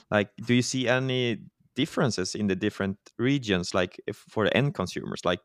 like do you see any differences in the different regions like if for the end consumers